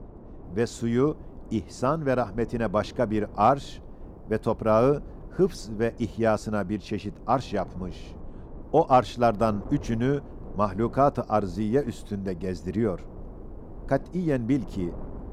ve suyu ihsan ve rahmetine başka bir arş ve toprağı hıfz ve ihyasına bir çeşit arş yapmış. O arşlardan üçünü mahlukat-ı arziye üstünde gezdiriyor.'' kat'iyen bil ki